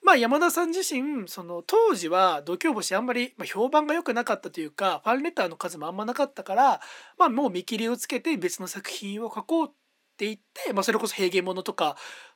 まあ、山田さん自身その当時は「土胸星」あんまり評判が良くなかったというかファンレターの数もあんまなかったからまあもう見切りをつけて別の作品を書こうって言ってまあそれこそ「平原物」とか